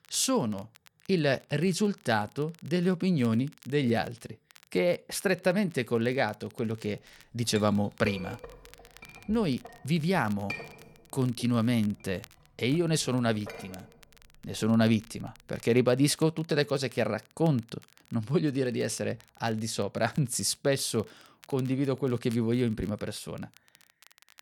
Sono il risultato delle opinioni degli altri, che è strettamente collegato a quello che dicevamo prima noi viviamo continuamente e io ne sono una vittima ne sono una vittima perché ribadisco tutte le cose che racconto non voglio dire di essere al di sopra anzi spesso condivido quello che vivo io in prima persona